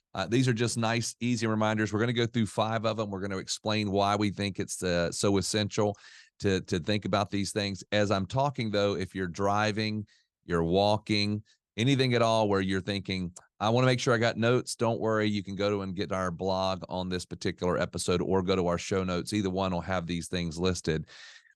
Uh, these are just nice, easy reminders. We're going to go through five of them. We're going to explain why we think it's uh, so essential to, to think about these things. As I'm talking, though, if you're driving, you're walking, anything at all where you're thinking, I want to make sure I got notes. Don't worry. You can go to and get our blog on this particular episode or go to our show notes. Either one will have these things listed.